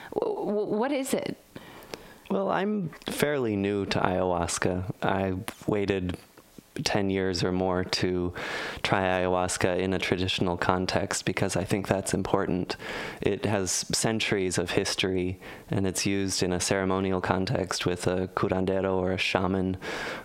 what is it? Well, I'm fairly new to ayahuasca. I waited 10 years or more to try ayahuasca in a traditional context because I think that's important. It has centuries of history and it's used in a ceremonial context with a curandero or a shaman